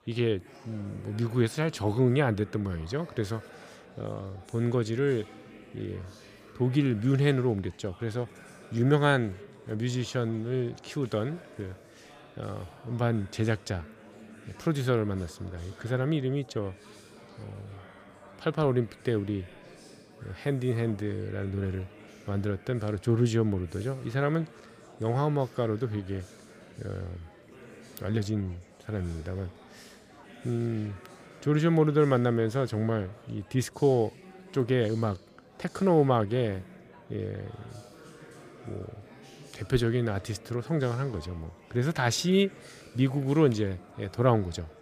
이게 음, 뭐 미국에서 잘 적응이 안 됐던 모양이죠. 그래서 어, 본거지를 예, 독일 뮌헨으로 옮겼죠. 그래서 유명한 뮤지션을 키우던 그 어, 음반 제작자 예, 프로듀서를 만났습니다. 예, 그 사람 이름이죠. 팔팔 어, 올림픽 때 우리 핸디핸드라는 어, Hand 노래를 만들었던 바로 조르지오 모르도죠. 이 사람은 영화음악가로도 되게 어, 알려진 사람입니다만 음, 조르조 모르돌 만나면서 정말 이 디스코 쪽의 음악, 테크노 음악의 예, 뭐 대표적인 아티스트로 성장을 한 거죠. 뭐 그래서 다시 미국으로 이제 예, 돌아온 거죠.